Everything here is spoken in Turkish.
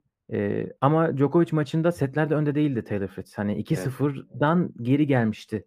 Ee, ama Djokovic maçında setlerde önde değildi Taylor Fritz. Hani 2-0'dan evet. geri gelmişti